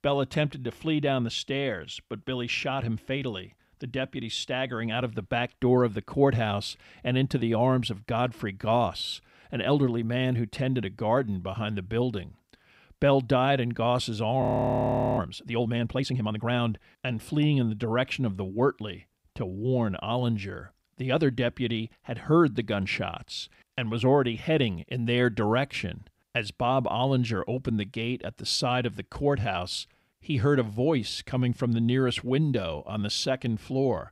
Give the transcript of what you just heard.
Bell attempted to flee down the stairs, but Billy shot him fatally. The deputy staggering out of the back door of the courthouse and into the arms of Godfrey Goss, an elderly man who tended a garden behind the building. Bell died in Goss's arms, the old man placing him on the ground and fleeing in the direction of the Wortley to warn Ollinger. The other deputy had heard the gunshots and was already heading in their direction. As Bob Ollinger opened the gate at the side of the courthouse, he heard a voice coming from the nearest window on the second floor.